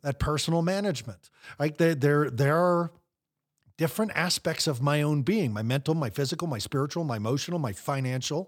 that personal management, right? Like there are, Different aspects of my own being, my mental, my physical, my spiritual, my emotional, my financial.